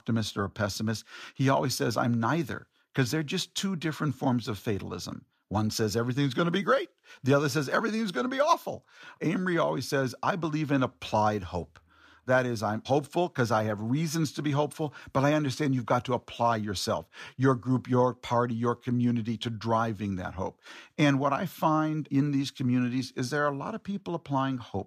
or a pessimist? He always says, I'm neither, because they're just two different forms of fatalism. One says, everything's going to be great. The other says everything is going to be awful. Amory always says I believe in applied hope. That is, I'm hopeful because I have reasons to be hopeful. But I understand you've got to apply yourself, your group, your party, your community to driving that hope. And what I find in these communities is there are a lot of people applying